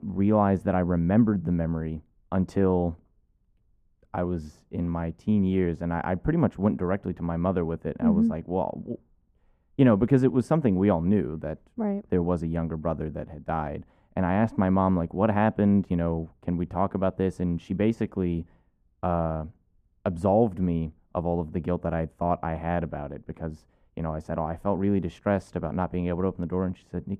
realize that I remembered the memory until I was in my teen years and I, I pretty much went directly to my mother with it. Mm-hmm. And I was like, well, well you know, because it was something we all knew that right. there was a younger brother that had died. And I asked my mom, like what happened? you know, can we talk about this? And she basically uh absolved me of all of the guilt that I thought I had about it because you know I said, oh, I felt really distressed about not being able to open the door and she said,